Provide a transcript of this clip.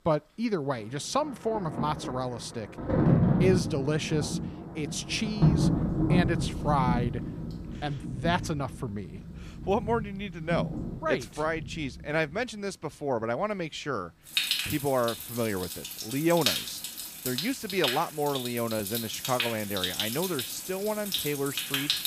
But either way, just some form of mozzarella stick is delicious. It's cheese and it's fried. And that's enough for me. What more do you need to know? Right. It's fried cheese. And I've mentioned this before, but I want to make sure people are familiar with this. Leona's. There used to be a lot more Leona's in the Chicagoland area. I know there's still one on Taylor Street